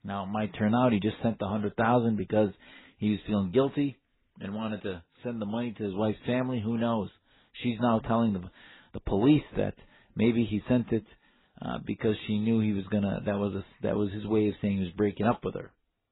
now, it might turn out he just sent the 100,000 because he was feeling guilty. And wanted to send the money to his wife's family. Who knows? She's now telling the the police that maybe he sent it uh, because she knew he was gonna. That was that was his way of saying he was breaking up with her.